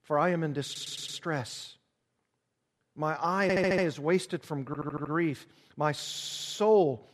for I am in distress. My eye is wasted from grief, my soul